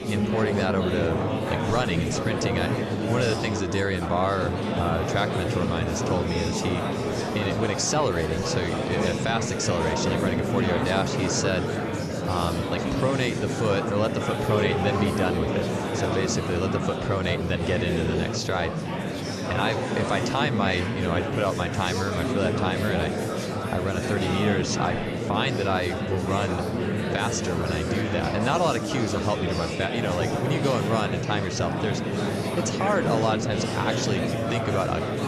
in porting that over to like running and sprinting i one of the things that darian barr uh, track mentor of mine has told me is he in it, when accelerating so a fast acceleration like running a 40-yard dash he said um, like pronate the foot or let the foot pronate and then be done with it so basically let the foot pronate and then get into the next stride and i've if i time my you know i put out my timer my free lap timer and I, I run a 30 meters i find that i will run Faster when I do that, and not a lot of cues will help me to run fast. You know, like when you go and run and time yourself, there's, it's hard a lot of times to actually think about a,